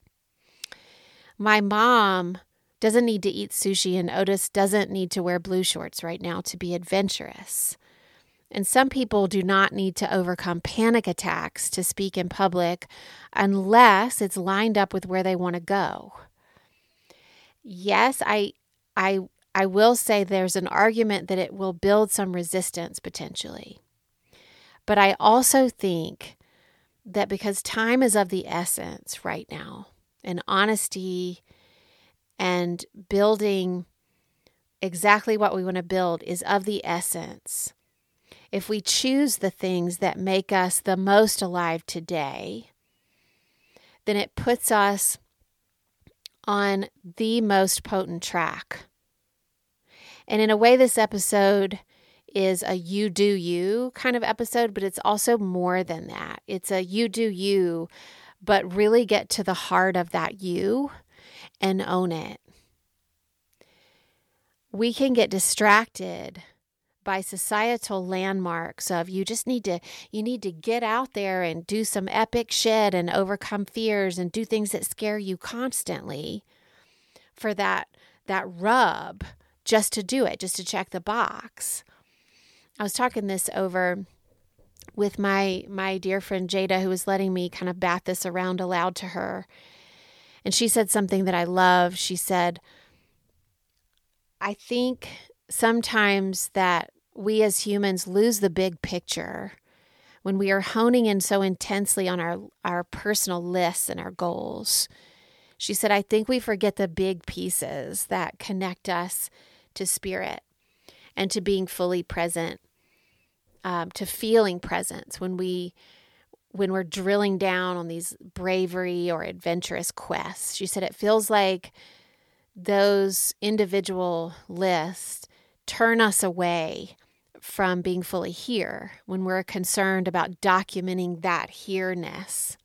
My mom doesn't need to eat sushi and otis doesn't need to wear blue shorts right now to be adventurous and some people do not need to overcome panic attacks to speak in public unless it's lined up with where they want to go yes i i, I will say there's an argument that it will build some resistance potentially but i also think that because time is of the essence right now and honesty and building exactly what we want to build is of the essence. If we choose the things that make us the most alive today, then it puts us on the most potent track. And in a way, this episode is a you do you kind of episode, but it's also more than that. It's a you do you, but really get to the heart of that you and own it we can get distracted by societal landmarks of you just need to you need to get out there and do some epic shit and overcome fears and do things that scare you constantly for that that rub just to do it just to check the box i was talking this over with my my dear friend jada who was letting me kind of bat this around aloud to her and she said something that I love. She said, "I think sometimes that we as humans lose the big picture when we are honing in so intensely on our our personal lists and our goals." She said, "I think we forget the big pieces that connect us to spirit and to being fully present um, to feeling presence when we when we're drilling down on these bravery or adventurous quests, she said it feels like those individual lists turn us away from being fully here when we're concerned about documenting that hereness.